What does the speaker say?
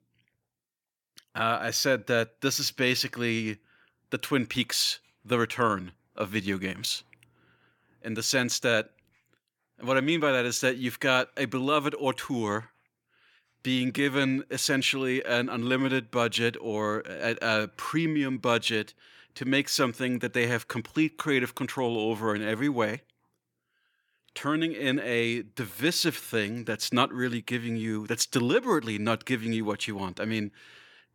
uh, I said that this is basically the Twin Peaks, the return of video games. In the sense that, what I mean by that is that you've got a beloved auteur being given essentially an unlimited budget or a, a premium budget to make something that they have complete creative control over in every way, turning in a divisive thing that's not really giving you, that's deliberately not giving you what you want. I mean,